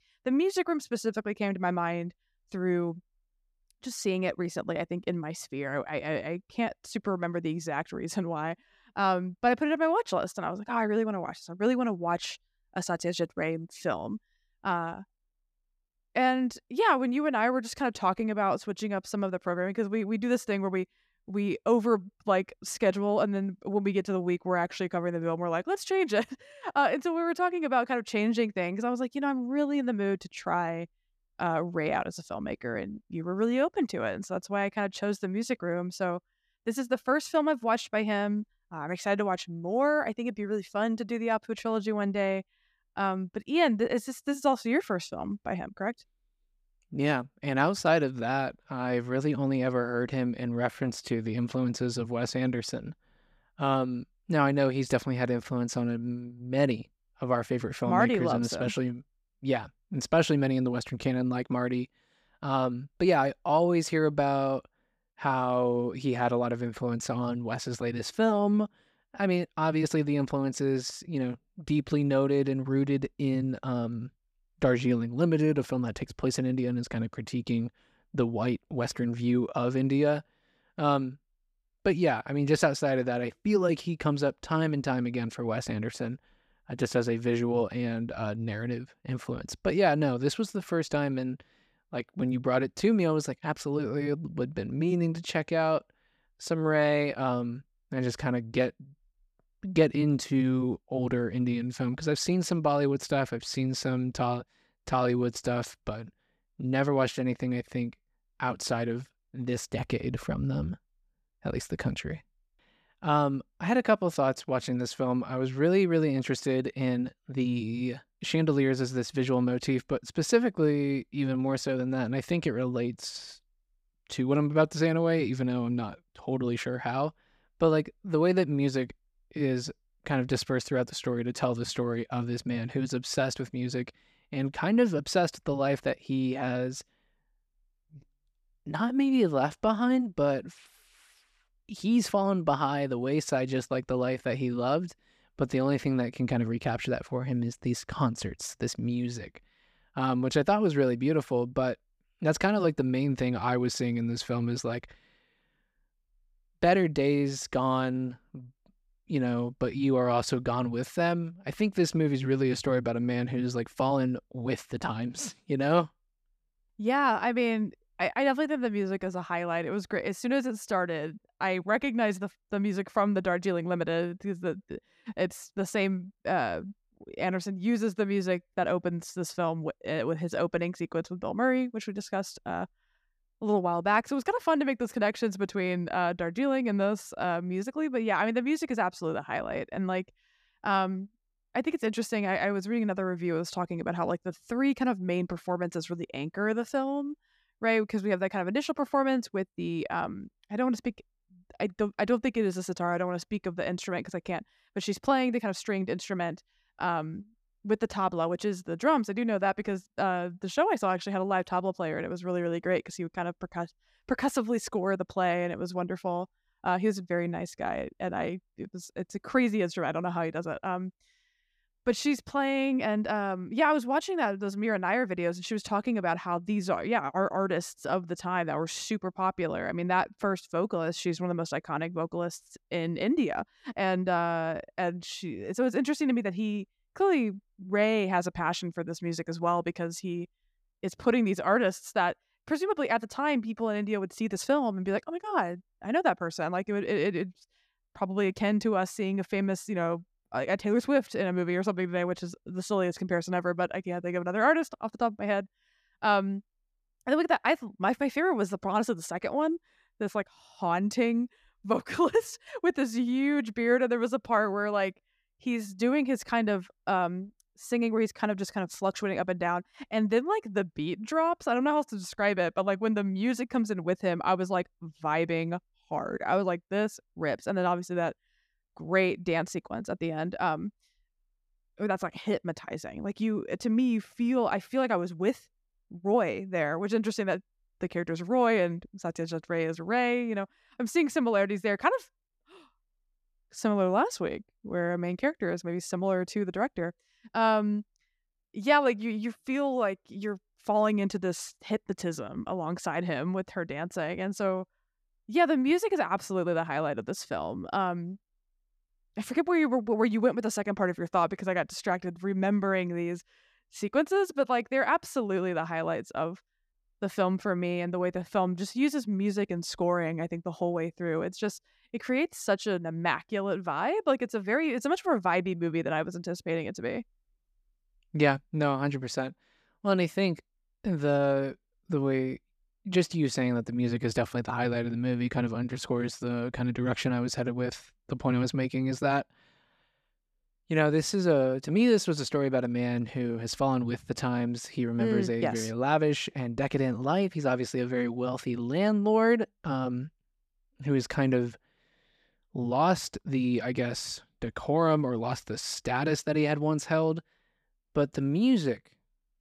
The music room specifically came to my mind through just seeing it recently. I think in my sphere, I I, I can't super remember the exact reason why, um, but I put it on my watch list, and I was like, oh, I really want to watch this. I really want to watch a Satyajit Ray film. Uh, and yeah, when you and I were just kind of talking about switching up some of the programming, because we we do this thing where we we over like schedule and then when we get to the week we're actually covering the film we're like let's change it uh, and so we were talking about kind of changing things i was like you know i'm really in the mood to try uh, ray out as a filmmaker and you were really open to it and so that's why i kind of chose the music room so this is the first film i've watched by him i'm excited to watch more i think it'd be really fun to do the output trilogy one day um but ian is this this is also your first film by him correct yeah and outside of that i've really only ever heard him in reference to the influences of wes anderson um, now i know he's definitely had influence on many of our favorite filmmakers marty loves and especially him. yeah especially many in the western canon like marty um, but yeah i always hear about how he had a lot of influence on wes's latest film i mean obviously the influence is you know deeply noted and rooted in um, darjeeling limited a film that takes place in india and is kind of critiquing the white western view of india um, but yeah i mean just outside of that i feel like he comes up time and time again for wes anderson uh, just as a visual and uh, narrative influence but yeah no this was the first time and like when you brought it to me i was like absolutely it would have been meaning to check out some ray um, and just kind of get get into older indian film because i've seen some bollywood stuff i've seen some tollywood ta- stuff but never watched anything i think outside of this decade from them at least the country um, i had a couple thoughts watching this film i was really really interested in the chandeliers as this visual motif but specifically even more so than that and i think it relates to what i'm about to say in anyway even though i'm not totally sure how but like the way that music is kind of dispersed throughout the story to tell the story of this man who's obsessed with music and kind of obsessed with the life that he has not maybe left behind, but he's fallen behind the wayside just like the life that he loved. But the only thing that can kind of recapture that for him is these concerts, this music, um, which I thought was really beautiful. But that's kind of like the main thing I was seeing in this film is like better days gone. You know, but you are also gone with them. I think this movie is really a story about a man who's like fallen with the times. You know. Yeah, I mean, I, I definitely think the music is a highlight. It was great as soon as it started. I recognized the the music from the Darjeeling Limited because the, the, it's the same. Uh, Anderson uses the music that opens this film with, with his opening sequence with Bill Murray, which we discussed. Uh, a little while back so it was kind of fun to make those connections between uh darjeeling and this uh, musically but yeah i mean the music is absolutely the highlight and like um i think it's interesting I, I was reading another review i was talking about how like the three kind of main performances really anchor the film right because we have that kind of initial performance with the um i don't want to speak i don't i don't think it is a sitar i don't want to speak of the instrument because i can't but she's playing the kind of stringed instrument um with the tabla, which is the drums, I do know that because uh, the show I saw actually had a live tabla player, and it was really, really great because he would kind of percuss- percussively score the play, and it was wonderful. Uh, he was a very nice guy, and I—it's it a crazy instrument. I don't know how he does it. Um, but she's playing, and um, yeah, I was watching that those Mira Nair videos, and she was talking about how these are, yeah, our artists of the time that were super popular. I mean, that first vocalist, she's one of the most iconic vocalists in India, and uh, and she. So it's interesting to me that he. Clearly, Ray has a passion for this music as well because he is putting these artists that presumably at the time people in India would see this film and be like, "Oh my God, I know that person!" Like it would it it's probably akin to us seeing a famous you know a Taylor Swift in a movie or something today, which is the silliest comparison ever. But I can't think of another artist off the top of my head. Um, and then look at that! I my my favorite was the promise of the second one, this like haunting vocalist with this huge beard, and there was a part where like he's doing his kind of um singing where he's kind of just kind of fluctuating up and down and then like the beat drops I don't know how else to describe it but like when the music comes in with him I was like vibing hard I was like this rips and then obviously that great dance sequence at the end um that's like hypnotizing like you to me you feel I feel like I was with Roy there which is interesting that the character is Roy and Satya's just Rey is Ray you know I'm seeing similarities there kind of similar to last week, where a main character is maybe similar to the director. Um yeah, like you you feel like you're falling into this hypnotism alongside him with her dancing. And so yeah, the music is absolutely the highlight of this film. Um I forget where you were where you went with the second part of your thought because I got distracted remembering these sequences, but like they're absolutely the highlights of the film for me and the way the film just uses music and scoring I think the whole way through it's just it creates such an immaculate vibe like it's a very it's a much more vibey movie than I was anticipating it to be yeah no 100% well and I think the the way just you saying that the music is definitely the highlight of the movie kind of underscores the kind of direction I was headed with the point I was making is that you know, this is a, to me, this was a story about a man who has fallen with the times. he remembers mm, a yes. very lavish and decadent life. he's obviously a very wealthy landlord um, who has kind of lost the, i guess, decorum or lost the status that he had once held. but the music,